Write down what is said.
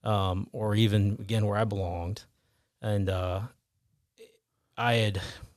Um, or even again where i belonged and uh, i had